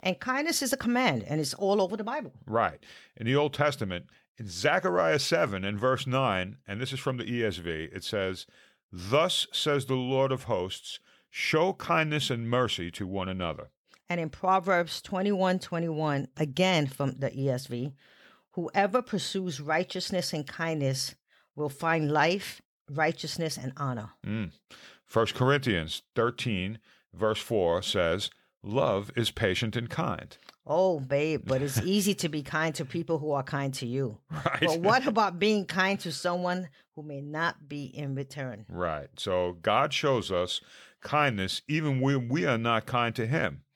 And kindness is a command, and it's all over the Bible. Right. In the Old Testament, in Zechariah seven and verse nine, and this is from the ESV. It says, "Thus says the Lord of hosts: Show kindness and mercy to one another." And in Proverbs twenty one twenty one again from the ESV, whoever pursues righteousness and kindness will find life, righteousness, and honor. Mm. First Corinthians thirteen verse four says, "Love is patient and kind." Oh, babe, but it's easy to be kind to people who are kind to you. But right? well, what about being kind to someone who may not be in return? Right. So God shows us kindness even when we are not kind to Him.